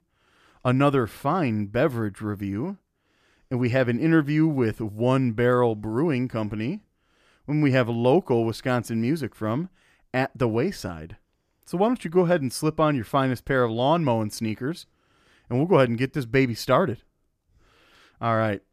another fine beverage review, and we have an interview with One Barrel Brewing Company. When we have local Wisconsin music from, at the wayside. So why don't you go ahead and slip on your finest pair of lawn mowing sneakers, and we'll go ahead and get this baby started. All right.